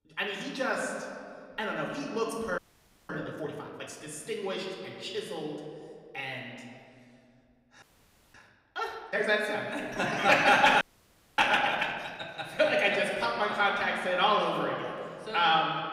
I mean, he just, I don't know, he looks permanently 45, like distinguished and chiseled and. Uh, there's that sound again. I feel like I just popped my contacts in all over again. So, um,